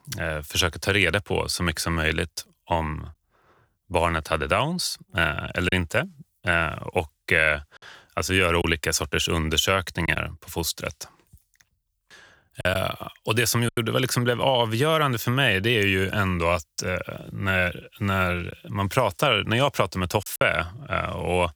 försöka ta reda på så mycket som möjligt om barnet hade downs eller inte och alltså, göra olika sorters undersökningar på fostret. Eh, och det som gjorde, liksom blev avgörande för mig, det är ju ändå att eh, när, när, man pratar, när jag pratar med Toffe eh, och,